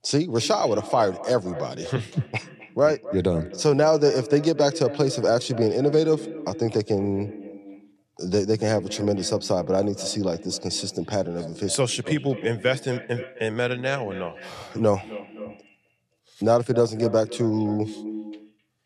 see Rashad would have fired everybody right you're done so now that if they get back to a place of actually being innovative, I think they can they, they can have a tremendous upside, but I need to see like this consistent pattern of efficiency so should people forward. invest in, in, in meta now or no no not if it doesn't get back to